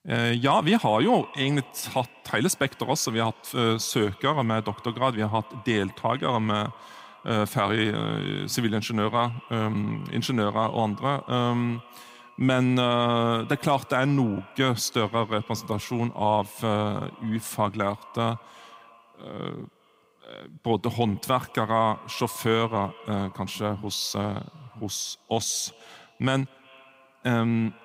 Ja, vi har jo egentlig hatt hele spekteret også. Vi har hatt søkere med doktorgrad, vi har hatt deltakere med sivile ingeniører, ingeniører og andre. Men det er klart det er noe større representasjon av ufaglærte både håndverkere, sjåfører eh, Kanskje hos, hos oss. Men